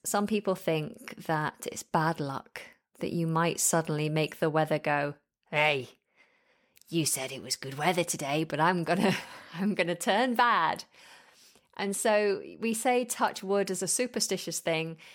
some people think that it's bad luck that you might suddenly make the weather go, hey. You said it was good weather today, but I'm gonna, I'm gonna turn bad. And so we say touch wood as a superstitious thing.